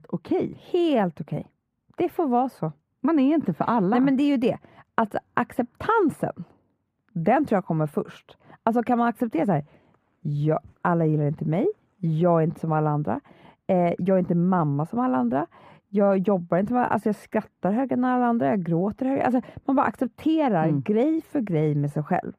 okej. Okay. Helt okej. Okay. Det får vara så. Man är inte för alla. Nej, men det är ju det. Alltså, acceptansen, den tror jag kommer först. Alltså, kan man acceptera att ja, alla gillar inte mig. jag är inte som alla andra jag är inte mamma som alla andra. Jag jobbar inte alltså jag skrattar högre än alla andra. Jag gråter höger. Alltså Man bara accepterar mm. grej för grej med sig själv.